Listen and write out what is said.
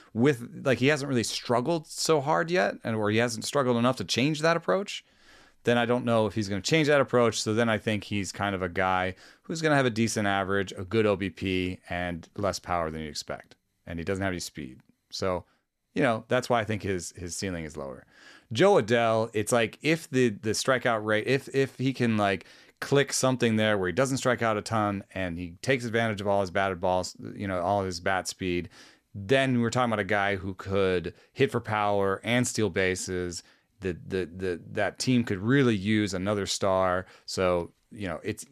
with like he hasn't really struggled so hard yet and or he hasn't struggled enough to change that approach then I don't know if he's gonna change that approach so then I think he's kind of a guy who's gonna have a decent average a good OBP and less power than you expect and he doesn't have any speed so you know that's why I think his his ceiling is lower. Joe Adele, it's like if the, the strikeout rate, if if he can like click something there where he doesn't strike out a ton and he takes advantage of all his batted balls, you know, all of his bat speed, then we're talking about a guy who could hit for power and steal bases. That the the that team could really use another star. So you know, it's